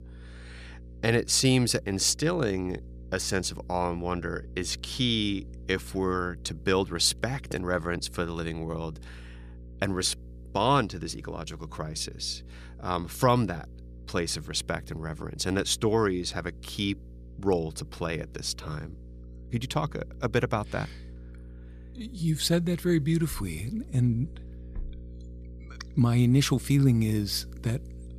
and it seems that instilling a sense of awe and wonder is key if we're to build respect and reverence for the living world and respect Bond to this ecological crisis um, from that place of respect and reverence and that stories have a key role to play at this time. Could you talk a, a bit about that? You've said that very beautifully. And, and my initial feeling is that